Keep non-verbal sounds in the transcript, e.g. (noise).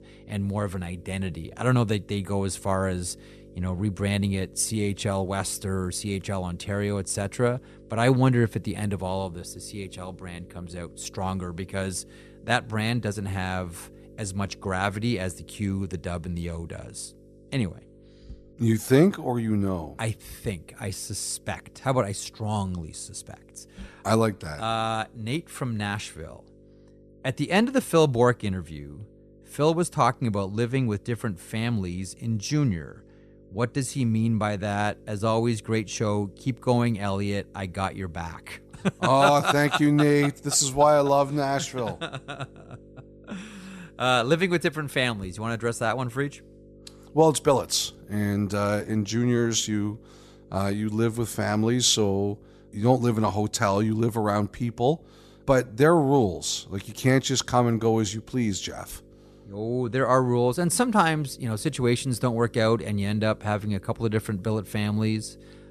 and more of an identity. I don't know that they go as far as, you know, rebranding it CHL West or CHL Ontario, et cetera. But I wonder if at the end of all of this, the CHL brand comes out stronger because that brand doesn't have as much gravity as the Q, the dub, and the O does. Anyway. You think or you know? I think. I suspect. How about I strongly suspect? I like that. Uh, Nate from Nashville. At the end of the Phil Bork interview, Phil was talking about living with different families in junior what does he mean by that as always great show keep going elliot i got your back (laughs) oh thank you nate this is why i love nashville uh, living with different families you want to address that one for each well it's billets and uh, in juniors you, uh, you live with families so you don't live in a hotel you live around people but there are rules like you can't just come and go as you please jeff Oh, there are rules. And sometimes, you know, situations don't work out, and you end up having a couple of different billet families.